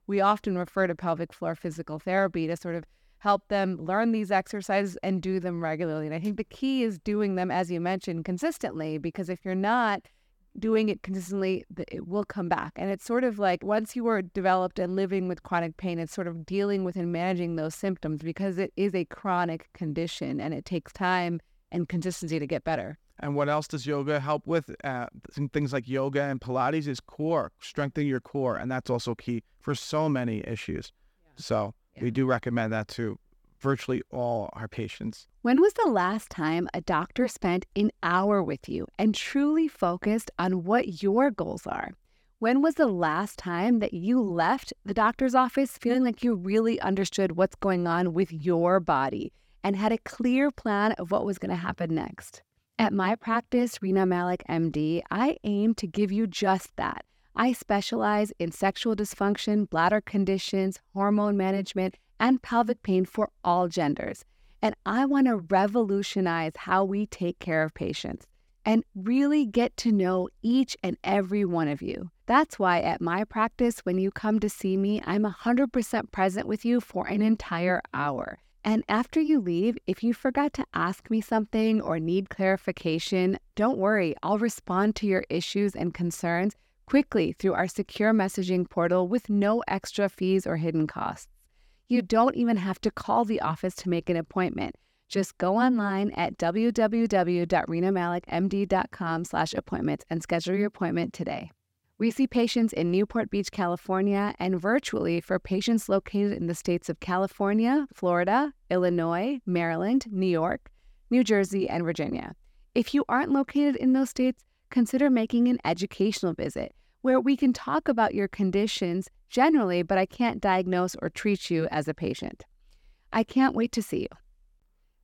we often refer to pelvic floor physical therapy to sort of help them learn these exercises and do them regularly and i think the key is doing them as you mentioned consistently because if you're not doing it consistently it will come back and it's sort of like once you are developed and living with chronic pain it's sort of dealing with and managing those symptoms because it is a chronic condition and it takes time and consistency to get better and what else does yoga help with uh, things like yoga and pilates is core strengthening your core and that's also key for so many issues yeah. so we do recommend that to virtually all our patients. When was the last time a doctor spent an hour with you and truly focused on what your goals are? When was the last time that you left the doctor's office feeling like you really understood what's going on with your body and had a clear plan of what was going to happen next? At my practice, Rena Malik, MD, I aim to give you just that. I specialize in sexual dysfunction, bladder conditions, hormone management, and pelvic pain for all genders. And I wanna revolutionize how we take care of patients and really get to know each and every one of you. That's why at my practice, when you come to see me, I'm 100% present with you for an entire hour. And after you leave, if you forgot to ask me something or need clarification, don't worry, I'll respond to your issues and concerns. Quickly through our secure messaging portal with no extra fees or hidden costs. You don't even have to call the office to make an appointment. Just go online at www.rinamalikmd.com/appointments and schedule your appointment today. We see patients in Newport Beach, California, and virtually for patients located in the states of California, Florida, Illinois, Maryland, New York, New Jersey, and Virginia. If you aren't located in those states consider making an educational visit where we can talk about your conditions generally but I can't diagnose or treat you as a patient i can't wait to see you